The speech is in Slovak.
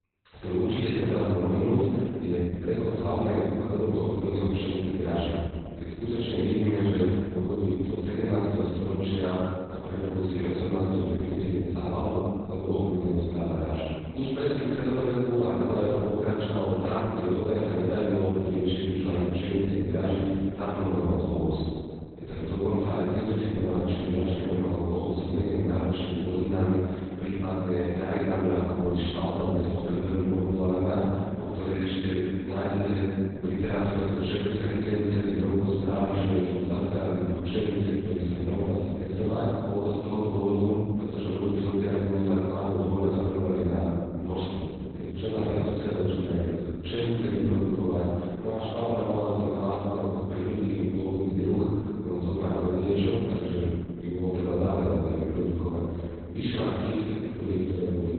ktorú určite treba spomenúť, je prechod z hlavnej chlebovej obilniny od pšenice k raži. Keď skutočne vidíme, že v období toho 17. storočia a pre 18. už definitívne sa hlavnou chlebovou obilninou stáva raž. Už predtým stredoveku a nadalej to pokračovalo tam, kde ozaj sa nedarilo obiliu či už ani pšenici ani raži, tam dominoval ovoz. Takž takže dokonca aj týmto si pomáhali či už jačmeňom alebo ovsom menej náročnými plodinami, prípadne jarinami, ako boli špalda dnes opäť veľmi populárna, o ktorej ešte nájdete v literatúre z 60. 70. rokov správy, že je to už zastaralý druh pšenice, ktorý sa neoplatí pestovať. Bolo to z toho dôvodu, pretože v období socializmu sa kladol dôraz v prvom rade na množstvo Hej, čo najviac ocele, čo najviac pšenice vyprodukovať. No a špálda mala na tom klásku ako primitívny pôvodný druh, on zo pár zeniečok, takže by bolo treba zavrhnúť a vyprodukovať. Vyšľachtiť druhy, ktoré boli